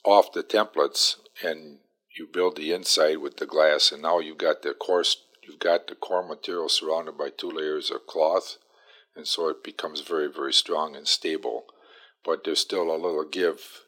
off the templates, and you build the inside with the glass, and now you've got the core. You've got the core material surrounded by two layers of cloth, and so it becomes very very strong and stable. But there's still a little give,